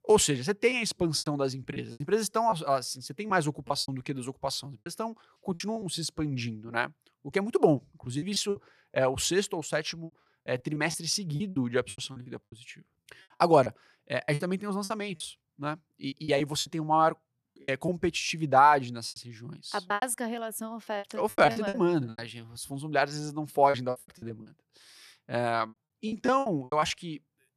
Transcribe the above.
Ou seja, você tem a expansão das empresas. As empresas estão assim, você tem mais ocupação do que desocupação, as empresas estão, continuam se expandindo, né? O que é muito bom. Inclusive, isso é o sexto ou sétimo é, trimestre seguido de absorção líquida positiva. Agora, é, a gente também tem os lançamentos, né? E, e aí você tem uma maior competitividade nessas regiões. A básica relação oferta e oferta de e demanda, demanda né? Gente, os fundos milhares, às vezes, não fogem da oferta e demanda. É, então, eu acho que